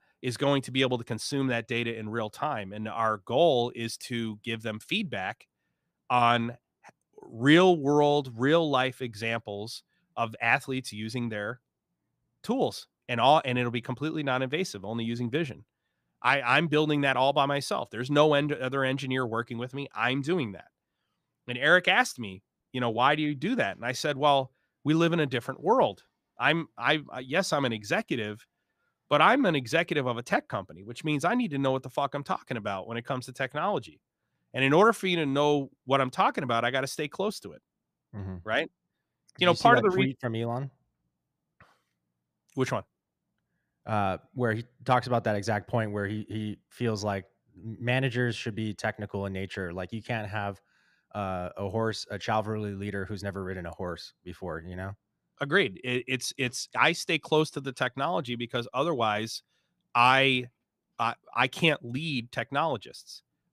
is going to be able to consume that data in real time, and our goal is to give them feedback on real world, real life examples of athletes using their tools, and all, and it'll be completely non invasive, only using vision. I, I'm building that all by myself. There's no end, other engineer working with me. I'm doing that. And Eric asked me, you know, why do you do that? And I said, well, we live in a different world. I'm I yes, I'm an executive, but I'm an executive of a tech company, which means I need to know what the fuck I'm talking about when it comes to technology. And in order for you to know what I'm talking about, I got to stay close to it. Mm-hmm. Right? You Did know, you part of the read from Elon Which one? Uh where he talks about that exact point where he he feels like managers should be technical in nature, like you can't have uh, a horse, a chivalry leader who's never ridden a horse before, you know? Agreed. It, it's, it's, I stay close to the technology because otherwise I, I, I can't lead technologists,